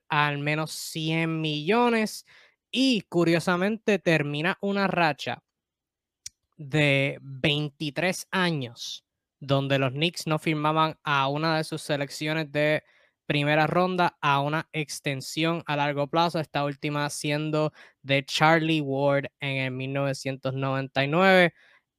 al menos 100 millones y curiosamente termina una racha de 23 años donde los Knicks no firmaban a una de sus selecciones de primera ronda a una extensión a largo plazo. Esta última siendo de Charlie Ward en el 1999.